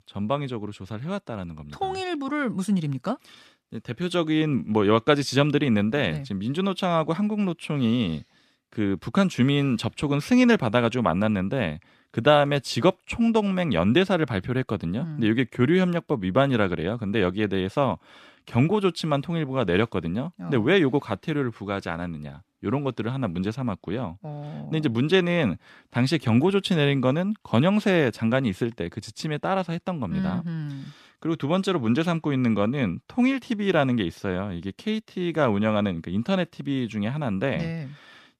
전방위적으로 조사를 해왔다라는 겁니다 통일부를 무슨 일입니까? 대표적인, 뭐, 여러 가지 지점들이 있는데, 네. 지금 민주노총하고 한국노총이 그 북한 주민 접촉은 승인을 받아가지고 만났는데, 그 다음에 직업총동맹 연대사를 발표를 했거든요. 음. 근데 이게 교류협력법 위반이라 그래요. 근데 여기에 대해서 경고조치만 통일부가 내렸거든요. 근데 어. 왜 요거 과태료를 부과하지 않았느냐. 요런 것들을 하나 문제 삼았고요. 어. 근데 이제 문제는 당시에 경고조치 내린 거는 건영세 장관이 있을 때그 지침에 따라서 했던 겁니다. 음흠. 그리고 두 번째로 문제 삼고 있는 거는 통일 TV라는 게 있어요. 이게 KT가 운영하는 그 인터넷 TV 중에 하나인데, 네.